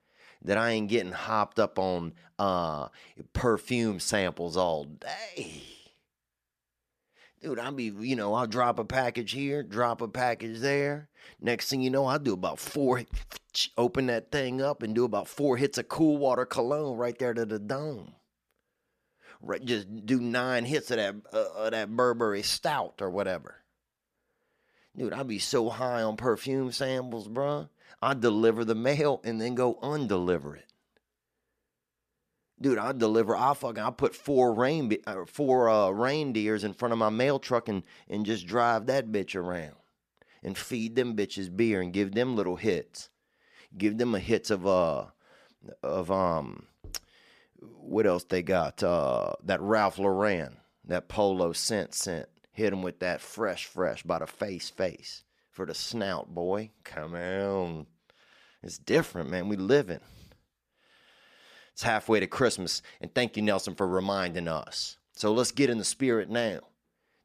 that I ain't getting hopped up on uh perfume samples all day. Dude, I'll be, you know, I'll drop a package here, drop a package there. Next thing you know, I'll do about four. Open that thing up and do about four hits of Cool Water Cologne right there to the dome. Right, just do nine hits of that uh, of that Burberry Stout or whatever. Dude, I'd be so high on perfume samples, bruh. I'd deliver the mail and then go undeliver it. Dude, I deliver. I fucking I put four rain, four uh, reindeers in front of my mail truck and, and just drive that bitch around and feed them bitches beer and give them little hits. Give them a hits of uh of um, what else they got? Uh, that Ralph Lauren, that Polo scent scent. Hit him with that fresh fresh by the face face for the snout, boy. Come on, it's different, man. We live it. It's halfway to Christmas, and thank you, Nelson, for reminding us. So let's get in the spirit now.